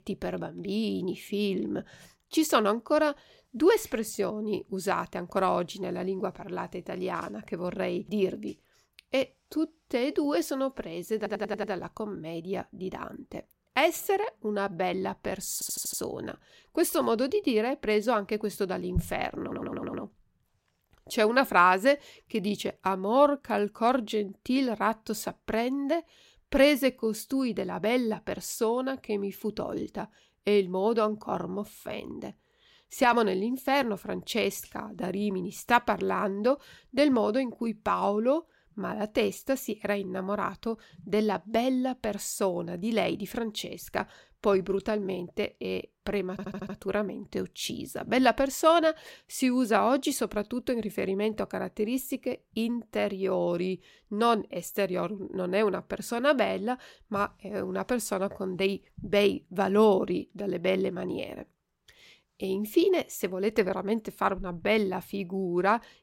per bambini, film. Ci sono ancora due espressioni usate ancora oggi nella lingua parlata italiana che vorrei dirvi. E tutte e due sono prese dalla commedia di Dante. Essere una bella persona. Questo modo di dire è preso anche questo dall'inferno. C'è una frase che dice: Amor cal cor gentil ratto s'apprende, prese costui della bella persona che mi fu tolta e il modo ancora m'offende. Siamo nell'inferno, Francesca da Rimini sta parlando del modo in cui Paolo ma la testa si era innamorato della bella persona di lei, di Francesca, poi brutalmente e prematuramente uccisa. Bella persona si usa oggi soprattutto in riferimento a caratteristiche interiori, non esteriori, non è una persona bella ma è una persona con dei bei valori, dalle belle maniere. E infine se volete veramente fare una bella figura,